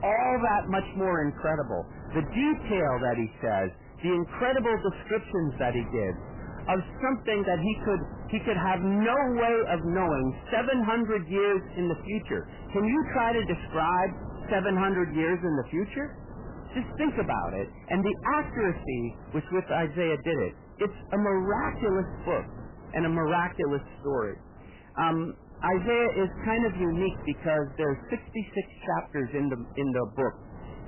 all that much more incredible the detail that he says the incredible descriptions that he gives of something that he could, he could have no way of knowing 700 years in the future can you try to describe 700 years in the future just think about it and the accuracy which with isaiah did it it's a miraculous book and a miraculous story um, isaiah is kind of unique because there's 66 chapters in the, in the book